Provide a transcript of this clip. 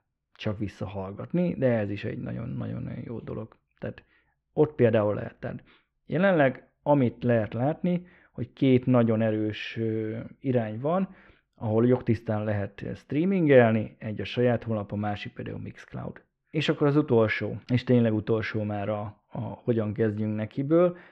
csak visszahallgatni, de ez is egy nagyon-nagyon jó dolog. Tehát ott például lehetted. Jelenleg, amit lehet látni, hogy két nagyon erős irány van, ahol tisztán lehet streamingelni, egy a saját honlap, a másik pedig a Mixcloud. És akkor az utolsó, és tényleg utolsó már a, a hogyan kezdjünk nekiből,